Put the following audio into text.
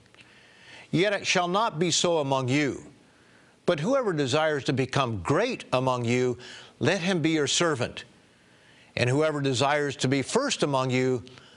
Yet it shall not be so among you. But whoever desires to become great among you, let him be your servant. And whoever desires to be first among you,